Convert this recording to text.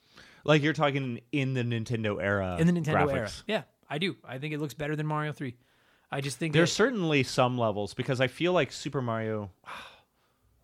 like you're talking in the nintendo era in the nintendo graphics. era yeah i do i think it looks better than mario 3 i just think there's that... certainly some levels because i feel like super mario